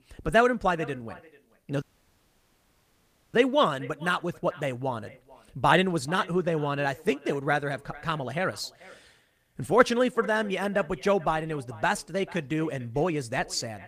but that would imply they didn't win. You know they won, but not with what they wanted. Biden was not who they wanted. I think they would rather have Kamala Harris. Unfortunately for them, you end up with Joe Biden. It was the best they could do, and boy is that sad.